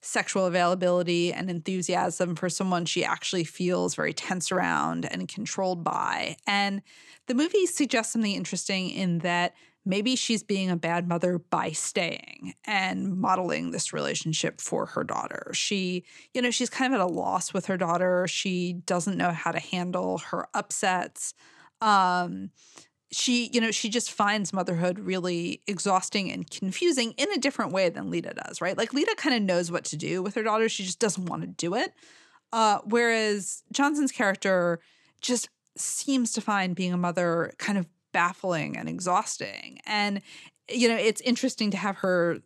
sexual availability and enthusiasm for someone she actually feels very tense around and controlled by and the movie suggests something interesting in that Maybe she's being a bad mother by staying and modeling this relationship for her daughter. She, you know, she's kind of at a loss with her daughter. She doesn't know how to handle her upsets. Um, she, you know, she just finds motherhood really exhausting and confusing in a different way than Lita does. Right? Like Lita kind of knows what to do with her daughter. She just doesn't want to do it. Uh, whereas Johnson's character just seems to find being a mother kind of baffling and exhausting and you know it's interesting to have her